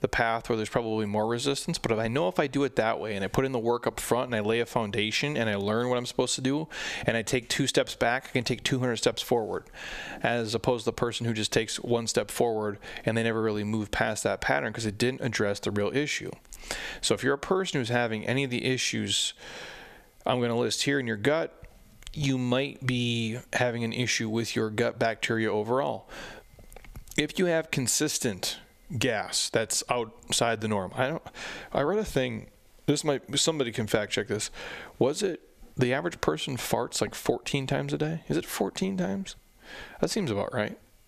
the path where there's probably more resistance, but if I know if I do it that way and I put in the work up front and I lay a foundation and I learn what I'm supposed to do and I take two steps back, I can take 200 steps forward as opposed to the person who just takes one step forward and they never really move past that pattern because it didn't address the real issue. So if you're a person who's having any of the issues I'm going to list here in your gut, you might be having an issue with your gut bacteria overall. If you have consistent Gas that's outside the norm. I don't, I read a thing. This might, somebody can fact check this. Was it the average person farts like 14 times a day? Is it 14 times? That seems about right.